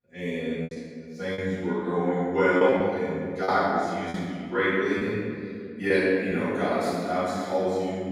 and things were going well and god was using you greatly and Yet you know God sometimes calls you